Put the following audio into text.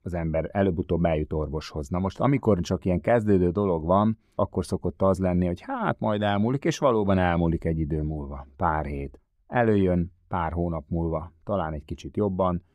az ember előbb-utóbb eljut orvoshoz. Na most, amikor csak ilyen kezdődő dolog van, akkor szokott az lenni, hogy hát majd elmúlik, és valóban elmúlik egy idő múlva, pár hét. Előjön pár hónap múlva, talán egy kicsit jobban,